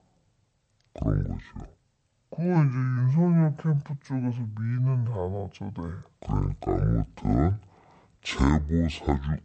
그런 거죠. 그거 이제 윤석열 캠프 쪽에서 미는 단어죠 네. 그러니까 아무튼 제보 사주